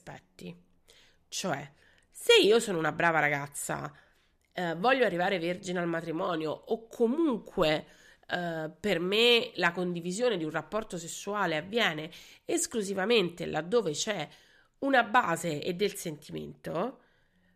Cioè, se io sono una brava ragazza, eh, voglio arrivare vergine al matrimonio o comunque. Uh, per me la condivisione di un rapporto sessuale avviene esclusivamente laddove c'è una base e del sentimento.